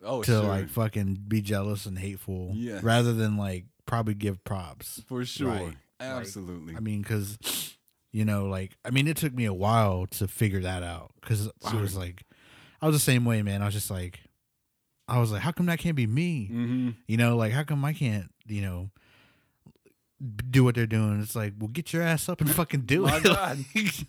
oh, to sure. like fucking be jealous and hateful yeah. rather than like probably give props. For sure. Right. Absolutely. Right. I mean cuz you know like I mean it took me a while to figure that out cuz sure. it was like I was the same way, man. I was just like I was like, how come that can't be me? Mm-hmm. You know, like, how come I can't, you know, do what they're doing? It's like, well, get your ass up and fucking do it. <My God. laughs>